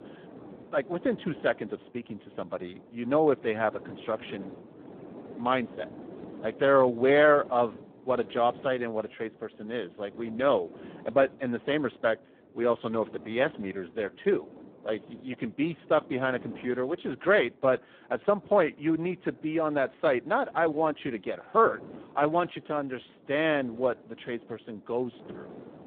like, within two seconds of speaking to somebody, you know if they have a construction mindset, like they're aware of what a job site and what a tradesperson is. Like we know, but in the same respect, we also know if the BS meter is there too like you can be stuck behind a computer which is great but at some point you need to be on that site not i want you to get hurt i want you to understand what the tradesperson goes through